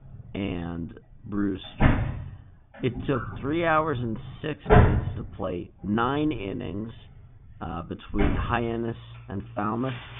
and brewster it took three hours and six minutes to play nine innings uh, between hyannis and falmouth